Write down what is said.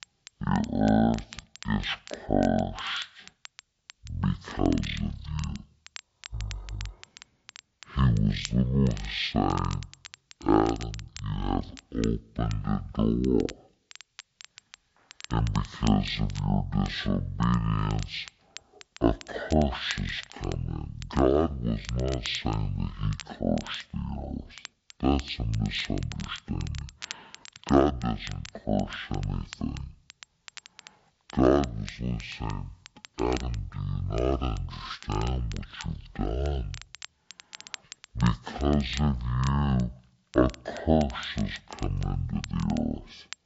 The earth is cursed because of you. Mm-hmm. He was literally saying, Adam, you have opened a door. And because of your disobedience, a curse has come in. God was not saying that he cursed the earth. That's a misunderstanding. God doesn't curse anything. God was literally saying, Adam, do you not understand what you've done? Because of you, a curse has come into the earth.